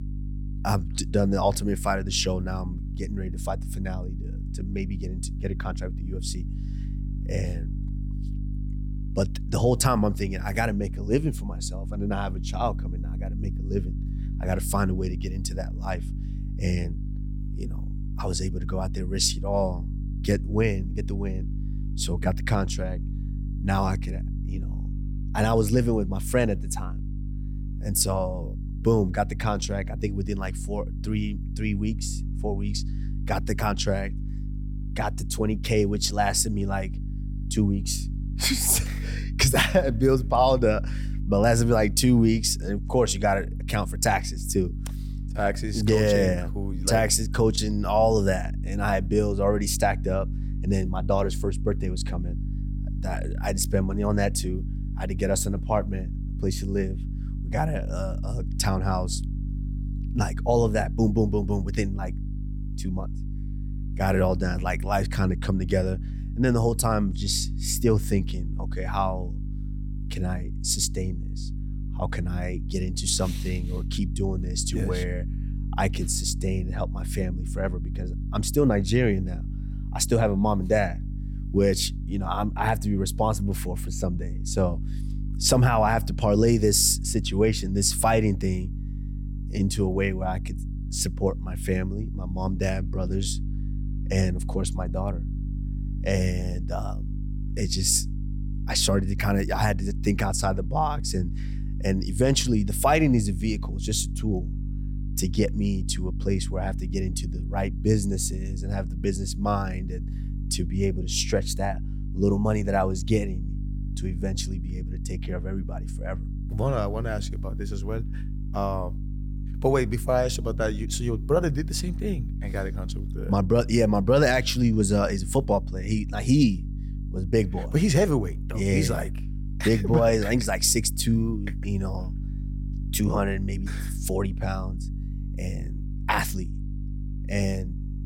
I've d- done the ultimate fight of the show. Now I'm getting ready to fight the finale to, to maybe get into, get a contract with the UFC. And, but the whole time I'm thinking, I got to make a living for myself. And then I have a child coming now, I got to make a living. I got to find a way to get into that life. And, you know, I was able to go out there, risk it all, get win, get the win. So got the contract. Now I can, you know, and I was living with my friend at the time, and so boom, got the contract. I think within like four, three, three weeks, four weeks, got the contract, got the twenty k, which lasted me like two weeks, because I had bills piled up, but lasted me like two weeks. And of course, you got to account for taxes too. Taxes, coaching, yeah. cool, like. Taxes, coaching, all of that, and I had bills already stacked up, and then my daughter's first birthday was coming. That I had to spend money on that too. I had to get us an apartment, a place to live. We got a, a, a townhouse, like all of that, boom, boom, boom, boom, within like two months. Got it all done, like life kind of come together. And then the whole time, just still thinking, okay, how can I sustain this? How can I get into something or keep doing this to yes. where I can sustain and help my family forever? Because I'm still Nigerian now, I still have a mom and dad. Which you know I'm, I have to be responsible for for some someday. So somehow I have to parlay this situation, this fighting thing, into a way where I could support my family, my mom, dad, brothers, and of course my daughter. And um, it just I started to kind of I had to think outside the box, and and eventually the fighting is a vehicle, it's just a tool to get me to a place where I have to get into the right businesses and have the business mind and. To be able to stretch that little money that I was getting to eventually be able to take care of everybody forever. I want to ask you about this as well. Uh, but wait, before I ask you about that, you, so your brother did the same thing and got a concert with the My Brother Yeah, my brother actually was is a, a football player. He like he was a big boy. But he's heavyweight, though. Yeah, he's yeah. like big boy, I think he's like 6'2, you know, two hundred yeah. maybe 40 pounds, and athlete. And